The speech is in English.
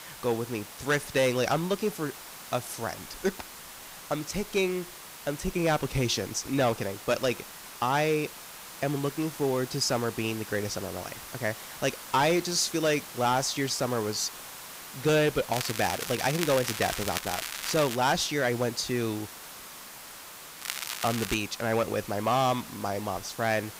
go with me thrifting. Like, I'm looking for a friend. I'm taking, I'm taking applications. No, I'm kidding. But like, I, I'm looking forward to summer being the greatest summer of my life. Okay? Like I just feel like last year's summer was good but also bad. Like I can go into depth about that. So last year I went to on the beach and I went with my mom, my mom's friend,